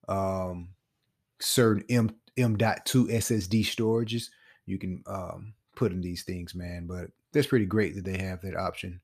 um certain M, m.2 SSD storages you can um, put in these things, man. But that's pretty great that they have that option